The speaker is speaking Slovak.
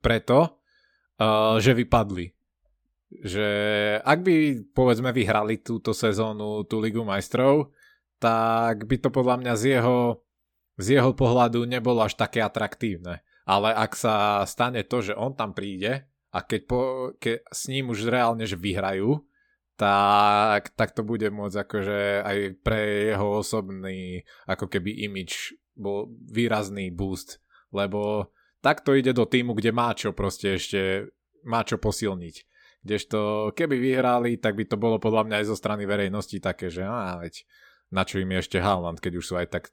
preto, uh, že vypadli. Že ak by, povedzme, vyhrali túto sezónu, tú Ligu majstrov, tak by to podľa mňa z jeho, z jeho pohľadu nebolo až také atraktívne. Ale ak sa stane to, že on tam príde a keď, po, keď s ním už reálne že vyhrajú, tak, tak to bude môcť akože aj pre jeho osobný ako keby image, bol výrazný boost, lebo takto ide do týmu, kde má čo proste ešte, má čo posilniť. To, keby vyhrali, tak by to bolo podľa mňa aj zo strany verejnosti také, že á, veď, na čo im ešte Haaland, keď už sú aj tak